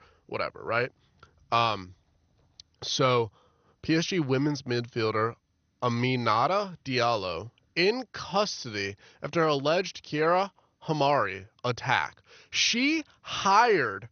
Whatever, right? Um, so, PSG women's midfielder Aminata Diallo. In custody after her alleged Kiara Hamari attack, she hired